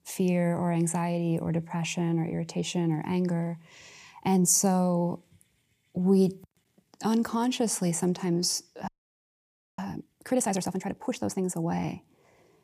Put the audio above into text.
fear or anxiety or depression or irritation or anger. And so, we unconsciously sometimes uh, Criticize ourselves and try to push those things away.